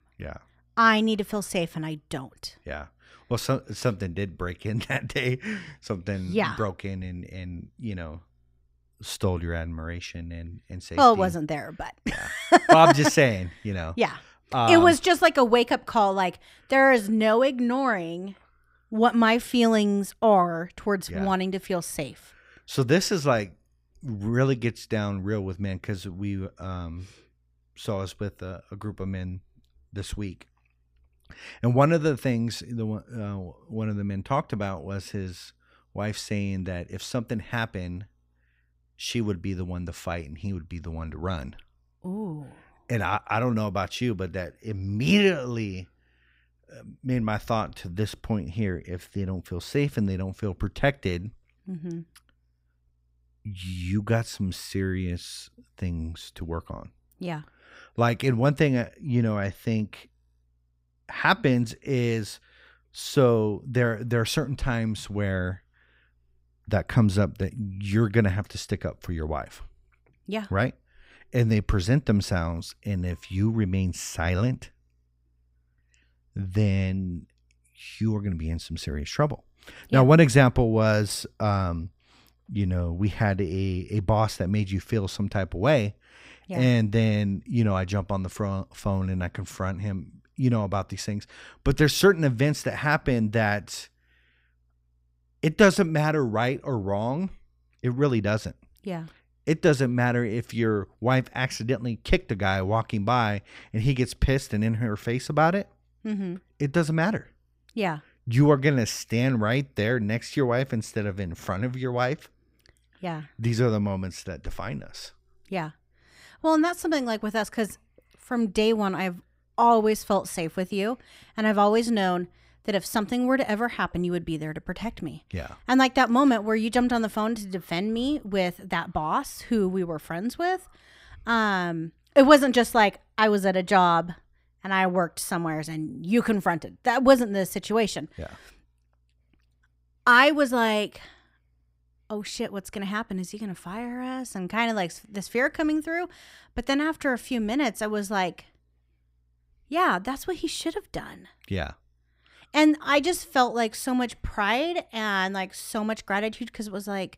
Yeah. I need to feel safe and I don't. Yeah. Well, so, something did break in that day. something yeah. broke in and, and, you know, stole your admiration and, and say, Well, oh, it wasn't there, but. yeah. well, I'm just saying, you know. Yeah. Um, it was just like a wake up call. Like, there is no ignoring what my feelings are towards yeah. wanting to feel safe. So this is like really gets down real with men because we um saw us with a, a group of men this week and one of the things the one uh, one of the men talked about was his wife saying that if something happened she would be the one to fight and he would be the one to run oh and i i don't know about you but that immediately made my thought to this point here if they don't feel safe and they don't feel protected mm-hmm you got some serious things to work on yeah like and one thing you know i think happens is so there there are certain times where that comes up that you're gonna have to stick up for your wife yeah right and they present themselves and if you remain silent then you are gonna be in some serious trouble yeah. now one example was um you know, we had a, a boss that made you feel some type of way. Yeah. And then, you know, I jump on the front phone and I confront him, you know, about these things. But there's certain events that happen that it doesn't matter right or wrong. It really doesn't. Yeah. It doesn't matter if your wife accidentally kicked a guy walking by and he gets pissed and in her face about it. Mm-hmm. It doesn't matter. Yeah. You are going to stand right there next to your wife instead of in front of your wife yeah these are the moments that define us yeah well and that's something like with us because from day one i've always felt safe with you and i've always known that if something were to ever happen you would be there to protect me yeah and like that moment where you jumped on the phone to defend me with that boss who we were friends with um it wasn't just like i was at a job and i worked somewheres and you confronted that wasn't the situation yeah i was like Oh shit, what's gonna happen? Is he gonna fire us? And kind of like this fear coming through. But then after a few minutes, I was like, yeah, that's what he should have done. Yeah. And I just felt like so much pride and like so much gratitude because it was like